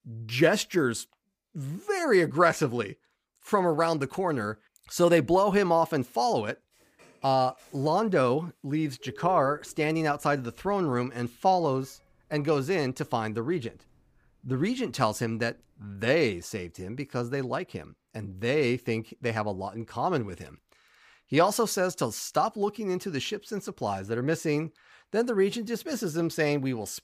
gestures. Very aggressively from around the corner, so they blow him off and follow it. Uh, Londo leaves Jakar standing outside of the throne room and follows and goes in to find the regent. The regent tells him that they saved him because they like him and they think they have a lot in common with him. He also says to stop looking into the ships and supplies that are missing. Then the regent dismisses him, saying, We will